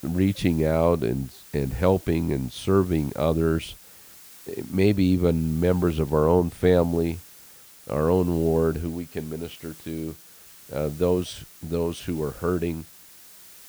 reaching out and, and helping and serving others. Maybe even members of our own family, our own ward, who we can minister to. Uh, those those who are hurting,